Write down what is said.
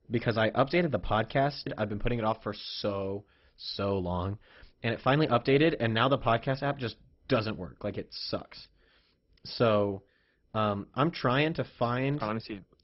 because I updated the podcast. I've been putting it off for so so long, and it finally updated, and now the podcast app just doesn't work. Like it sucks. So um I'm trying to find let me